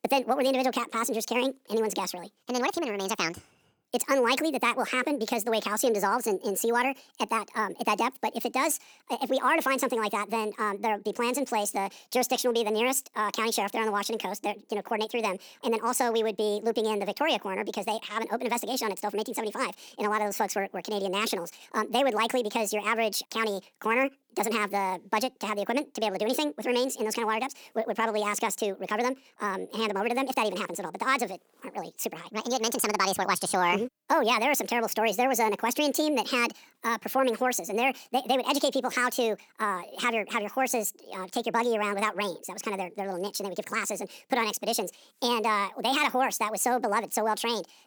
but then what were the individual ca- passengers carrying? Anyone's guess really. And then what if human remains are found? It's unlikely that that will happen because the way calcium dissolves in, in seawater at that um, at that depth. But if it does. If we are to find something like that, then um, there will be plans in place. The jurisdiction will be the nearest uh, county sheriff there on the Washington coast. They're, you know, coordinate through them. And then also we would be looping in the Victoria coroner because they have an open investigation on it still from 1875. And a lot of those folks were, were Canadian nationals. Um, they would likely, because your average county coroner, doesn't have the budget to have the equipment to be able to do anything with remains in those kind of water depths. Would, would probably ask us to recover them um, and hand them over to them if that even happens at all. But the odds of it aren't really super high, right? And you had mentioned some of the bodies were washed ashore. Mm-hmm. Oh yeah, there are some terrible stories. There was an equestrian team that had uh, performing horses, and they're, they they would educate people how to. Uh, have your have your horses uh, take your buggy around without reins. That was kind of their their little niche, and they would give classes and put on expeditions. And uh, they had a horse that was so beloved, so well trained,